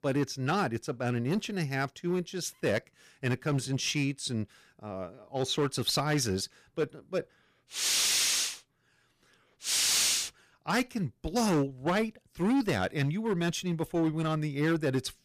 but it's not. It's about an inch and a half, two inches thick, and it comes in sheets and uh, all sorts of sizes. But, but. I can blow right through that and you were mentioning before we went on the air that it's